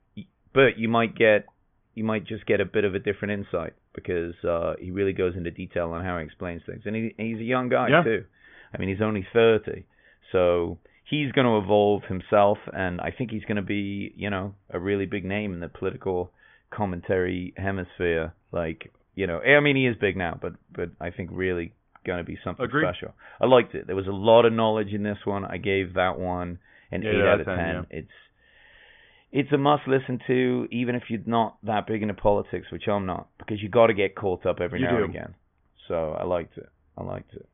but you might get. You might just get a bit of a different insight because uh, he really goes into detail on how he explains things, and he, he's a young guy yeah. too. I mean, he's only thirty, so he's going to evolve himself, and I think he's going to be, you know, a really big name in the political commentary hemisphere. Like, you know, I mean, he is big now, but but I think really going to be something Agreed. special. I liked it. There was a lot of knowledge in this one. I gave that one an yeah, eight yeah, out of ten. 10 yeah. It's it's a must listen to, even if you're not that big into politics, which I'm not, because you got to get caught up every you now do. and again. So I liked it. I liked it.